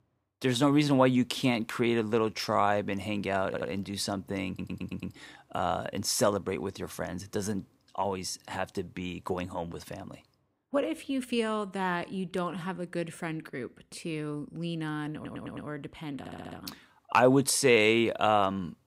There's no reason why you can't create a little tribe and hang out and do something uh, and celebrate with your friends. It doesn't always have to be going home with family. What if you feel that you don't have a good friend group to lean on or depend on? I would say um,